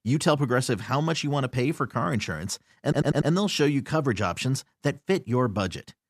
You tell Progressive how much you want to pay for car insurance, and they'll show you coverage options that fit your budget.